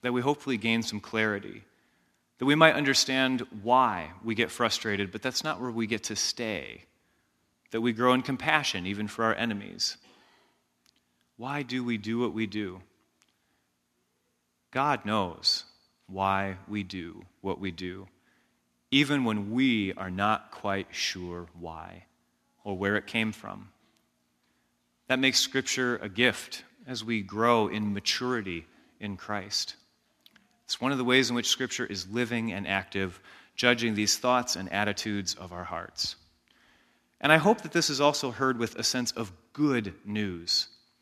that we hopefully gain some clarity, that we might understand why we get frustrated, but that's not where we get to stay, that we grow in compassion even for our enemies. Why do we do what we do? God knows why we do what we do. Even when we are not quite sure why or where it came from. That makes Scripture a gift as we grow in maturity in Christ. It's one of the ways in which Scripture is living and active, judging these thoughts and attitudes of our hearts. And I hope that this is also heard with a sense of good news,